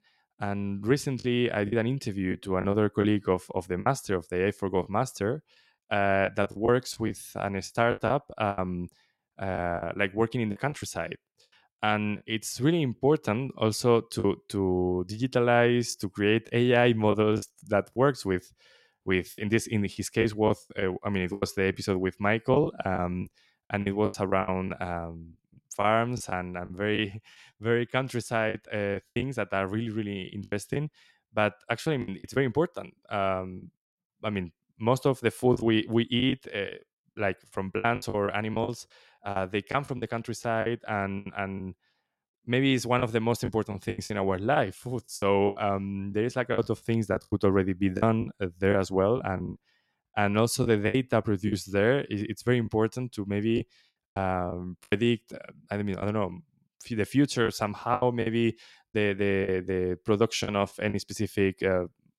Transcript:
and recently I did an interview to another colleague of, of the master, of the AI4Gov master, uh, that works with an, a startup um, uh, like working in the countryside. And it's really important also to, to digitalize, to create AI models that works with with in this in his case was uh, I mean it was the episode with Michael um, and it was around um, farms and, and very very countryside uh, things that are really really interesting but actually I mean it's very important um, I mean most of the food we we eat uh, like from plants or animals uh, they come from the countryside and and Maybe it's one of the most important things in our life. So um, there is like a lot of things that could already be done there as well, and and also the data produced there. It's very important to maybe um, predict. I mean, I don't know the future somehow. Maybe the the the production of any specific uh,